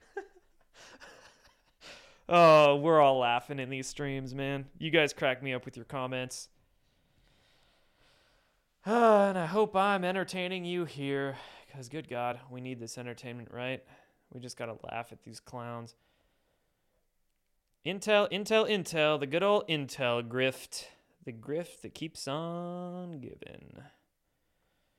Oh, we're all laughing in these streams, man. You guys crack me up with your comments. Oh, and I hope I'm entertaining you here. Because, good God, we need this entertainment, right? We just got to laugh at these clowns. Intel, Intel, Intel, the good old Intel grift. The grift that keeps on giving.